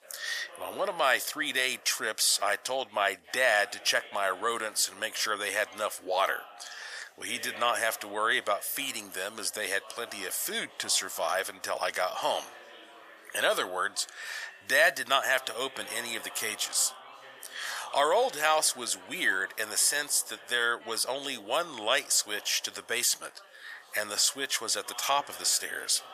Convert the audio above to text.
And on one of my three-day trips, I told my dad to check my rodents and make sure they had enough water. Well, he did not have to worry about feeding them as they had plenty of food to survive until I got home. In other words, Dad did not have to open any of the cages. Our old house was weird in the sense that there was only one light switch to the basement, and the switch was at the top of the stairs.